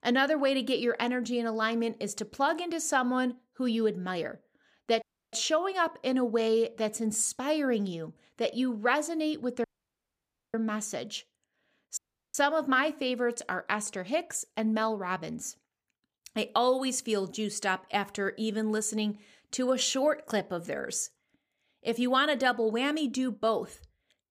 Another way to get your energy in alignment is to plug into someone who you admire that's showing up in a way that's inspiring you, that you resonate with their message. Some of my favorites are Esther Hicks and Mel Robbins. I always feel juiced up after even listening to a short clip of theirs. If you want to double whammy, do both.